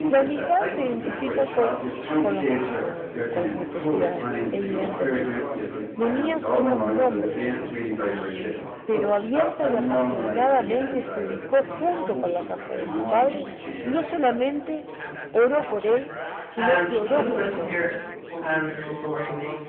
La humildad se identifica con, con, las, con, con las necesidades, evidentemente. Neemías era un hombre de Dios, pero abierta y apasionadamente se ubicó junto con la casa de su padre y no solamente oró por él, sino que oró por todos.